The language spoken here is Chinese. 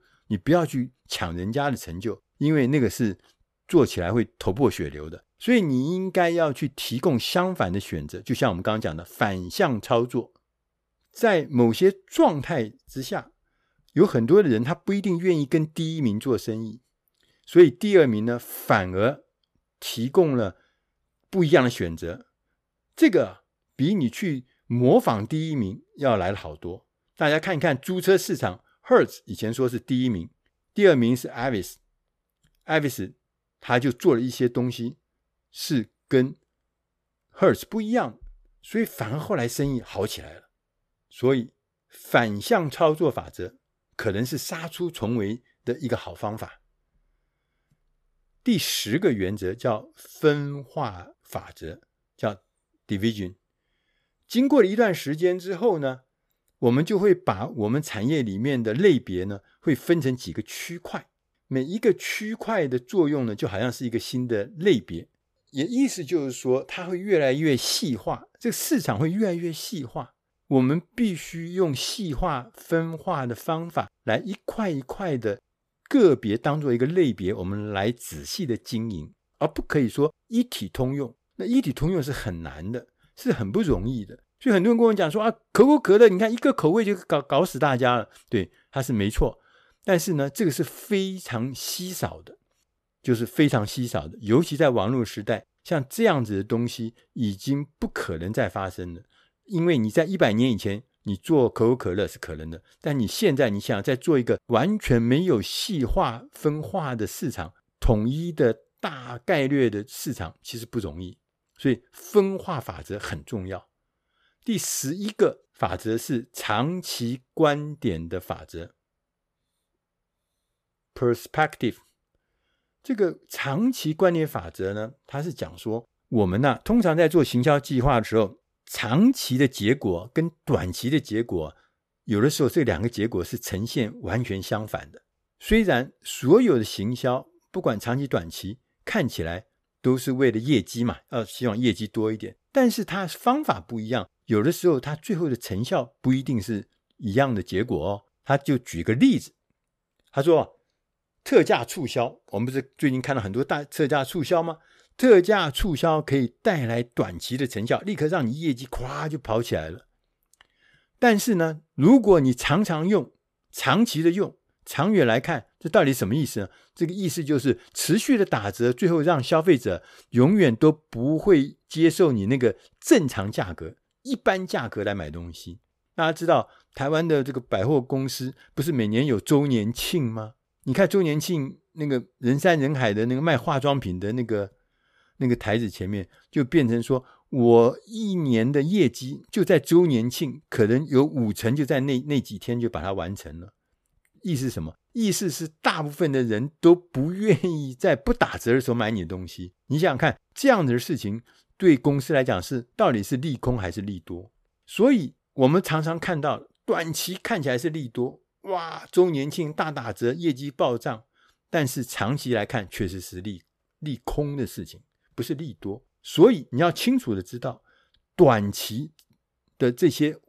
，你不要去抢人家的成就，因为那个是做起来会头破血流的。所以你应该要去提供相反的选择，就像我们刚刚讲的反向操作，在某些状态之下。有很多的人，他不一定愿意跟第一名做生意，所以第二名呢，反而提供了不一样的选择，这个比你去模仿第一名要来的好多。大家看一看租车市场，Hertz 以前说是第一名，第二名是 Avis，Avis 他就做了一些东西是跟 Hertz 不一样，所以反而后来生意好起来了。所以反向操作法则。可能是杀出重围的一个好方法。第十个原则叫分化法则，叫 division。经过了一段时间之后呢，我们就会把我们产业里面的类别呢，会分成几个区块。每一个区块的作用呢，就好像是一个新的类别。也意思就是说，它会越来越细化，这个市场会越来越细化。我们必须用细化、分化的方法来一块一块的个别当做一个类别，我们来仔细的经营，而不可以说一体通用。那一体通用是很难的，是很不容易的。所以很多人跟我讲说啊，可口可乐，你看一个口味就搞搞死大家了。对，它是没错，但是呢，这个是非常稀少的，就是非常稀少的。尤其在网络时代，像这样子的东西已经不可能再发生了。因为你在一百年以前，你做可口可乐是可能的，但你现在你想再做一个完全没有细化分化的市场，统一的大概率的市场，其实不容易。所以分化法则很重要。第十一个法则是长期观点的法则 （perspective）。这个长期观点法则呢，它是讲说我们呐、啊、通常在做行销计划的时候。长期的结果跟短期的结果，有的时候这两个结果是呈现完全相反的。虽然所有的行销，不管长期短期，看起来都是为了业绩嘛，要希望业绩多一点，但是它方法不一样，有的时候它最后的成效不一定是一样的结果哦。他就举个例子，他说特价促销，我们不是最近看到很多大特价促销吗？特价促销可以带来短期的成效，立刻让你业绩夸就跑起来了。但是呢，如果你常常用、长期的用、长远来看，这到底什么意思呢？这个意思就是持续的打折，最后让消费者永远都不会接受你那个正常价格、一般价格来买东西。大家知道，台湾的这个百货公司不是每年有周年庆吗？你看周年庆那个人山人海的那个卖化妆品的那个。那个台子前面就变成说，我一年的业绩就在周年庆，可能有五成就在那那几天就把它完成了。意思是什么？意思是大部分的人都不愿意在不打折的时候买你的东西。你想想看，这样子的事情对公司来讲是到底是利空还是利多？所以我们常常看到短期看起来是利多，哇，周年庆大打折，业绩暴涨，但是长期来看确实是利利空的事情。不是利多，所以你要清楚的知道，短期的这些